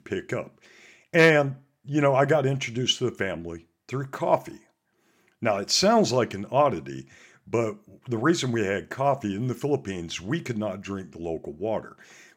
pick up. And, you know, I got introduced to the family through coffee. Now, it sounds like an oddity, but the reason we had coffee in the Philippines, we could not drink the local water.